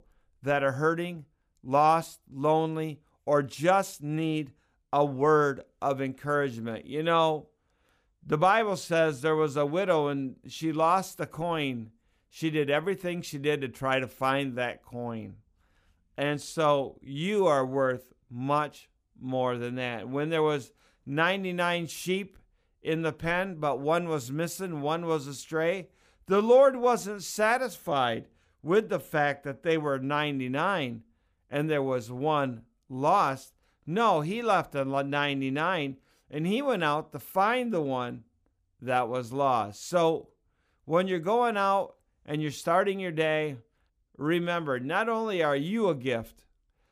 that are hurting, lost, lonely, or just need a word of encouragement. You know, the Bible says there was a widow and she lost a coin. She did everything she did to try to find that coin. And so you are worth much more than that. When there was Ninety-nine sheep in the pen, but one was missing. One was astray. The Lord wasn't satisfied with the fact that they were ninety-nine, and there was one lost. No, He left a ninety-nine, and He went out to find the one that was lost. So, when you're going out and you're starting your day, remember: not only are you a gift,